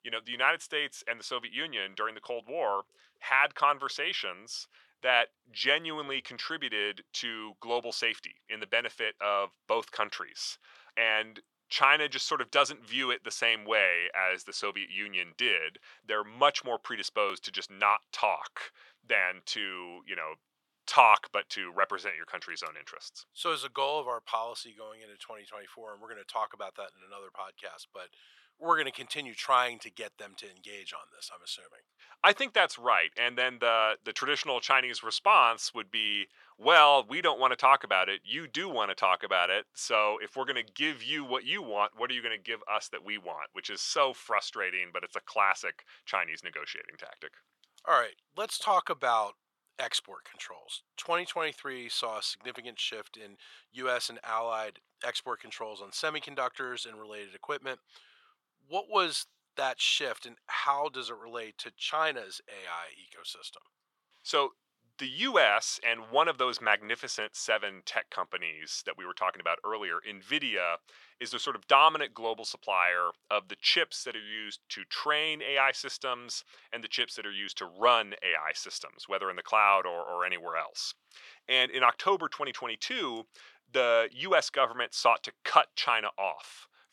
you know the United States and the Soviet Union during the Cold War had conversations that genuinely contributed to global safety in the benefit of both countries and China just sort of doesn't view it the same way as the Soviet Union did they're much more predisposed to just not talk than to you know Talk, but to represent your country's own interests. So, as a goal of our policy going into twenty twenty four, and we're going to talk about that in another podcast. But we're going to continue trying to get them to engage on this. I'm assuming. I think that's right. And then the the traditional Chinese response would be, "Well, we don't want to talk about it. You do want to talk about it. So, if we're going to give you what you want, what are you going to give us that we want?" Which is so frustrating, but it's a classic Chinese negotiating tactic. All right, let's talk about. Export controls. 2023 saw a significant shift in US and allied export controls on semiconductors and related equipment. What was that shift and how does it relate to China's AI ecosystem? So, the US and one of those magnificent seven tech companies that we were talking about earlier, NVIDIA. Is the sort of dominant global supplier of the chips that are used to train AI systems and the chips that are used to run AI systems, whether in the cloud or, or anywhere else. And in October 2022, the US government sought to cut China off